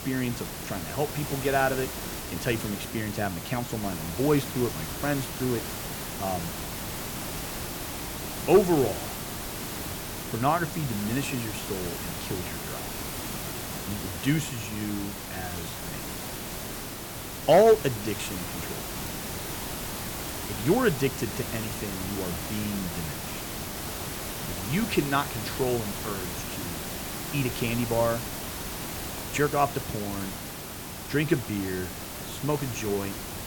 of trying to help people get out of it. I can tell you from experience having to counsel my own boys through it, my friends through it. Um, overall, pornography diminishes your soul and it kills your drive, and it reduces you as a man. All addiction controls you. If you're addicted to anything, you are being diminished. If you cannot control an urge to eat a candy bar, jerk off to porn, drink a beer, smoke a joint,